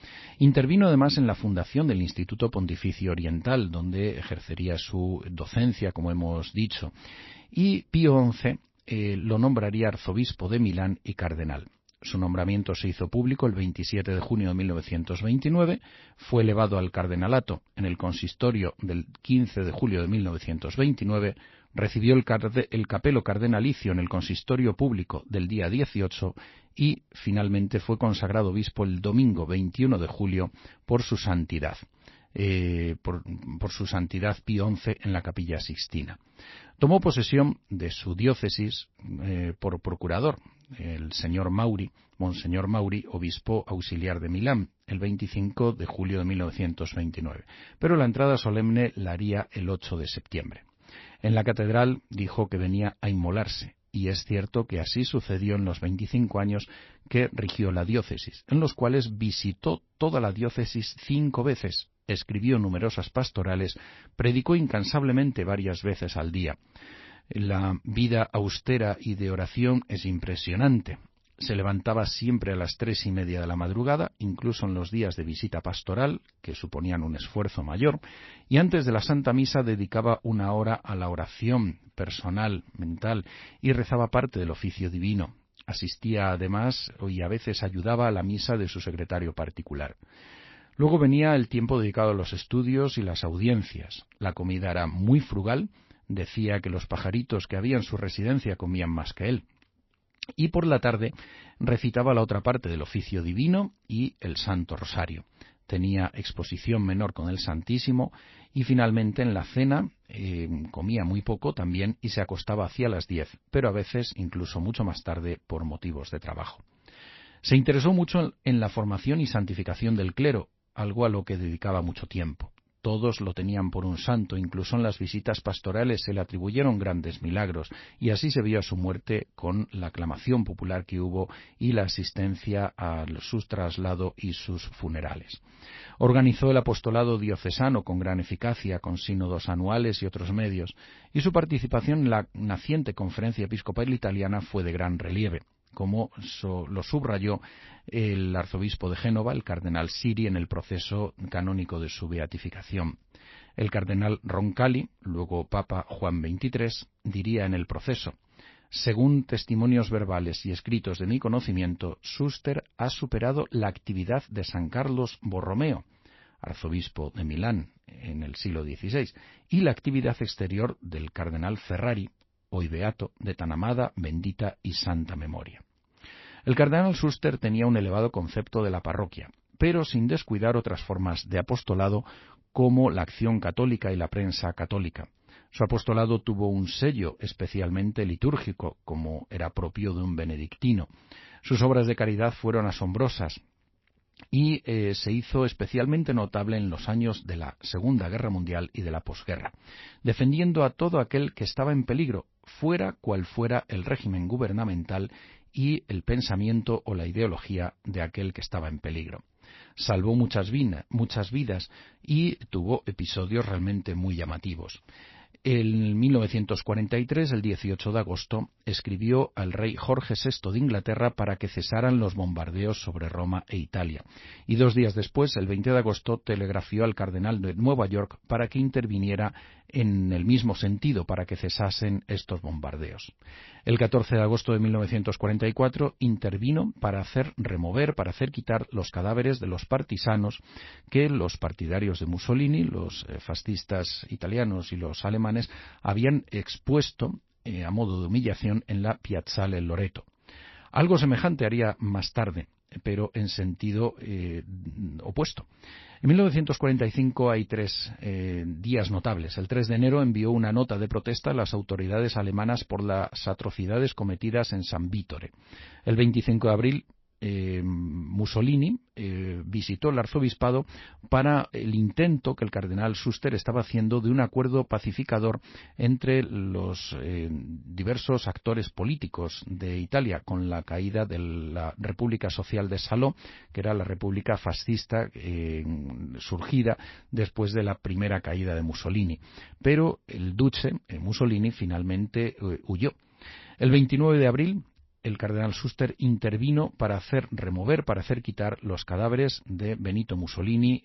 Intervino además en la fundación del Instituto Pontificio Oriental, donde ejercería su docencia, como hemos dicho. Y Pío XI. Eh, lo nombraría arzobispo de Milán y cardenal. Su nombramiento se hizo público el 27 de junio de 1929. Fue elevado al cardenalato en el consistorio del 15 de julio de 1929. Recibió el, carde- el capelo cardenalicio en el consistorio público del día 18 y finalmente fue consagrado obispo el domingo 21 de julio por su santidad. Eh, por, por su santidad p11 en la capilla Sixtina. Tomó posesión de su diócesis eh, por procurador el señor Mauri, monseñor Mauri, obispo auxiliar de Milán, el 25 de julio de 1929, pero la entrada solemne la haría el 8 de septiembre. En la catedral dijo que venía a inmolarse y es cierto que así sucedió en los 25 años que rigió la diócesis, en los cuales visitó toda la diócesis cinco veces escribió numerosas pastorales, predicó incansablemente varias veces al día. La vida austera y de oración es impresionante. Se levantaba siempre a las tres y media de la madrugada, incluso en los días de visita pastoral, que suponían un esfuerzo mayor, y antes de la santa misa dedicaba una hora a la oración personal mental y rezaba parte del oficio divino. Asistía además y a veces ayudaba a la misa de su secretario particular. Luego venía el tiempo dedicado a los estudios y las audiencias. La comida era muy frugal. Decía que los pajaritos que había en su residencia comían más que él. Y por la tarde recitaba la otra parte del oficio divino y el Santo Rosario. Tenía exposición menor con el Santísimo. Y finalmente en la cena eh, comía muy poco también y se acostaba hacia las diez, pero a veces incluso mucho más tarde por motivos de trabajo. Se interesó mucho en la formación y santificación del clero. Algo a lo que dedicaba mucho tiempo. Todos lo tenían por un santo, incluso en las visitas pastorales se le atribuyeron grandes milagros, y así se vio a su muerte con la aclamación popular que hubo y la asistencia a su traslado y sus funerales. Organizó el apostolado diocesano con gran eficacia, con sínodos anuales y otros medios, y su participación en la naciente Conferencia Episcopal Italiana fue de gran relieve. Como lo subrayó el arzobispo de Génova, el cardenal Siri, en el proceso canónico de su beatificación. El cardenal Roncalli, luego Papa Juan XXIII, diría en el proceso: "Según testimonios verbales y escritos de mi conocimiento, Suster ha superado la actividad de San Carlos Borromeo, arzobispo de Milán en el siglo XVI, y la actividad exterior del cardenal Ferrari." Hoy beato de tan amada, bendita y santa memoria. El Cardenal Suster tenía un elevado concepto de la parroquia, pero sin descuidar otras formas de apostolado, como la acción católica y la prensa católica. Su apostolado tuvo un sello especialmente litúrgico, como era propio de un benedictino. Sus obras de caridad fueron asombrosas y eh, se hizo especialmente notable en los años de la Segunda Guerra Mundial y de la posguerra, defendiendo a todo aquel que estaba en peligro, fuera cual fuera el régimen gubernamental y el pensamiento o la ideología de aquel que estaba en peligro. Salvó muchas vidas, muchas vidas y tuvo episodios realmente muy llamativos. En 1943, el 18 de agosto, escribió al rey Jorge VI de Inglaterra para que cesaran los bombardeos sobre Roma e Italia. Y dos días después, el 20 de agosto, telegrafió al cardenal de Nueva York para que interviniera en el mismo sentido, para que cesasen estos bombardeos. El 14 de agosto de 1944 intervino para hacer remover, para hacer quitar los cadáveres de los partisanos que los partidarios de Mussolini, los fascistas italianos y los alemanes, habían expuesto eh, a modo de humillación en la Piazzale Loreto. Algo semejante haría más tarde, pero en sentido eh, opuesto. En 1945 hay tres eh, días notables. El 3 de enero envió una nota de protesta a las autoridades alemanas por las atrocidades cometidas en San Vítore. El 25 de abril. Eh, Mussolini eh, visitó el arzobispado para el intento que el cardenal Schuster estaba haciendo de un acuerdo pacificador entre los eh, diversos actores políticos de Italia con la caída de la República Social de Saló, que era la república fascista eh, surgida después de la primera caída de Mussolini. Pero el Duce, eh, Mussolini finalmente eh, huyó. El 29 de abril el cardenal Schuster intervino para hacer remover, para hacer quitar los cadáveres de Benito Mussolini,